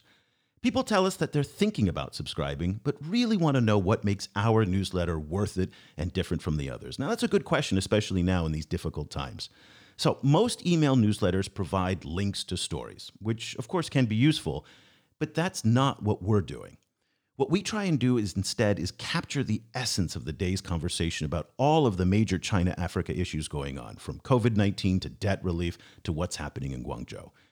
people tell us that they're thinking about subscribing but really want to know what makes our newsletter worth it and different from the others now that's a good question especially now in these difficult times so most email newsletters provide links to stories which of course can be useful but that's not what we're doing. What we try and do is, instead, is capture the essence of the day's conversation about all of the major China-Africa issues going on, from COVID-19 to debt relief to what's happening in Guangzhou.